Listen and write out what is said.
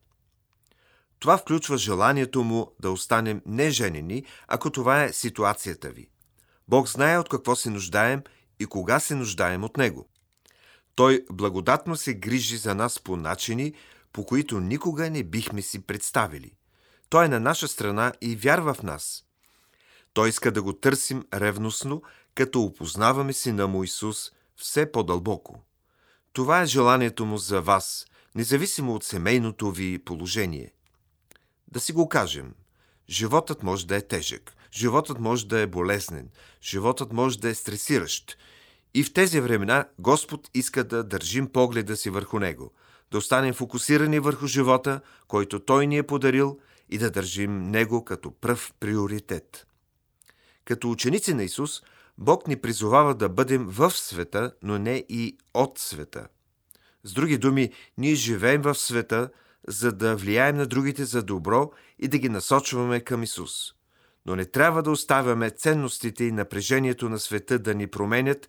Това включва желанието му да останем неженени, ако това е ситуацията ви. Бог знае от какво се нуждаем и кога се нуждаем от Него. Той благодатно се грижи за нас по начини, по които никога не бихме си представили. Той е на наша страна и вярва в нас. Той иска да го търсим ревностно, като опознаваме си на Моисус все по-дълбоко. Това е желанието му за вас, независимо от семейното ви положение да си го кажем. Животът може да е тежък, животът може да е болезнен, животът може да е стресиращ. И в тези времена Господ иска да държим погледа си върху Него, да останем фокусирани върху живота, който Той ни е подарил и да държим Него като пръв приоритет. Като ученици на Исус, Бог ни призовава да бъдем в света, но не и от света. С други думи, ние живеем в света, за да влияем на другите за добро и да ги насочваме към Исус. Но не трябва да оставяме ценностите и напрежението на света да ни променят